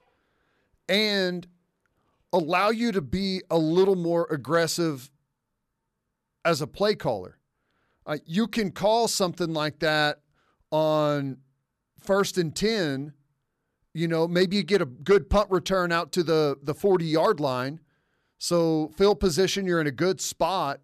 and allow you to be a little more aggressive as a play caller. Uh, you can call something like that on. First and ten, you know, maybe you get a good punt return out to the, the forty yard line. So field position, you're in a good spot.